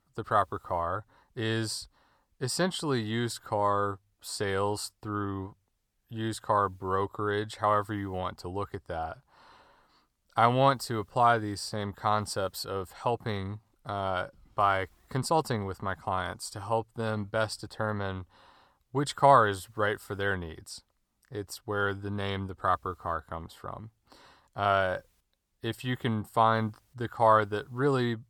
the proper car is essentially used car sales through used car brokerage, however you want to look at that. I want to apply these same concepts of helping uh, by consulting with my clients to help them best determine which car is right for their needs. It's where the name the proper car comes from. Uh, if you can find the car that really